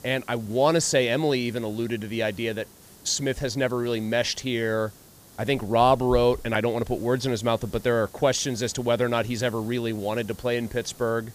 and I want to say Emily even alluded to the idea that Smith has never really meshed here I think Rob wrote and I don't want to put words in his mouth but there are questions as to whether or not he's ever really wanted to play in Pittsburgh